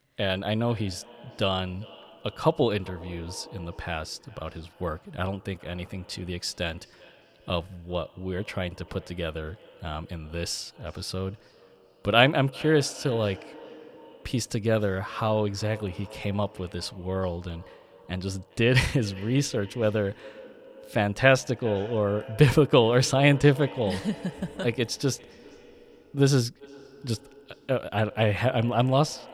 and I know he's done a couple interviews in the past about his work. I don't think anything to the extent of what we're trying to put together um, in this episode, but am I'm, I'm curious to like piece together how exactly he came up with this world and. And just did his research, whether fantastical or biblical or scientifical. like it's just, this is just. Uh, I am I, I'm, I'm lost.